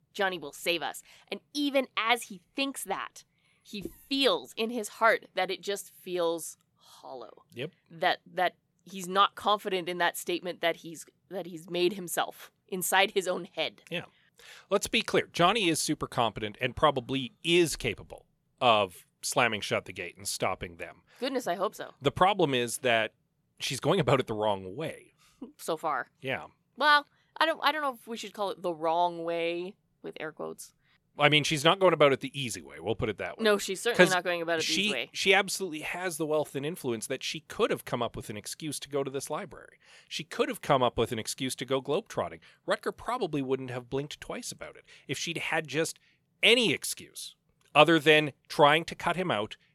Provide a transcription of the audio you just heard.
Johnny will save us. And even as he thinks that, he feels in his heart that it just feels hollow. Yep. That that he's not confident in that statement that he's that he's made himself inside his own head. Yeah. Let's be clear. Johnny is super competent and probably is capable of slamming shut the gate and stopping them. Goodness, I hope so. The problem is that she's going about it the wrong way so far. Yeah. Well, I don't I don't know if we should call it the wrong way with air quotes. I mean, she's not going about it the easy way. We'll put it that way. No, she's certainly not going about it the she, easy way. She absolutely has the wealth and influence that she could have come up with an excuse to go to this library. She could have come up with an excuse to go globetrotting. Rutger probably wouldn't have blinked twice about it if she'd had just any excuse other than trying to cut him out,